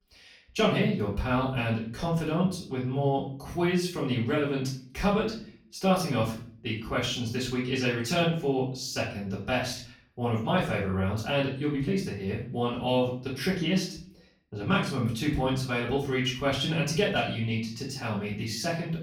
John here, your pal and confidant, with more quiz from the relevant cupboard. Starting off the questions this week is a return for second the best one of my favourite rounds, and you'll be pleased to hear one of the trickiest. There's a maximum of two points available for each question. And to get that, you need to tell me the second